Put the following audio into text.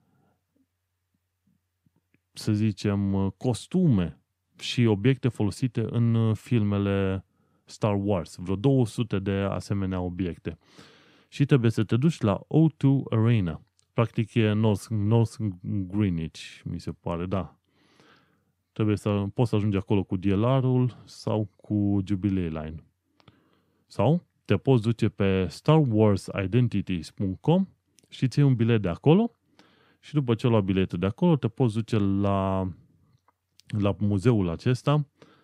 să zicem, costume și obiecte folosite în filmele Star Wars. Vreo 200 de asemenea obiecte. Și trebuie să te duci la O2 Arena, practic e North North Greenwich, mi se pare, da. Trebuie să poți ajunge acolo cu DLR-ul sau cu Jubilee Line sau te poți duce pe starwarsidentities.com și ții un bilet de acolo și după ce lua biletul de acolo te poți duce la, la muzeul acesta